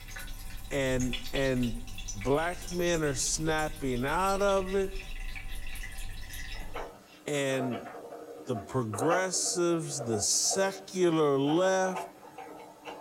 And, and black men are snapping out of it. And the progressives, the secular left,